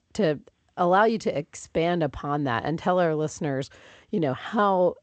to allow you to expand upon that and tell our listeners you know